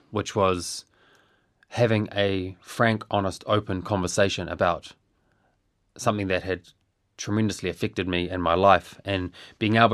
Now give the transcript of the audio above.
which was having a frank, honest, open conversation about something that had tremendously affected me in my life, and being